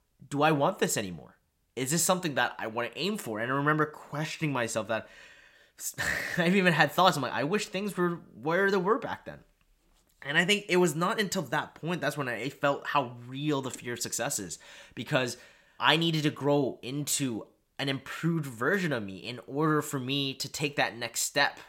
do I want this anymore? Is this something that I want to aim for? And I remember questioning myself that I've even had thoughts. I'm like, I wish things were where they were back then. And I think it was not until that point that's when I felt how real the fear of success is because I needed to grow into. An improved version of me in order for me to take that next step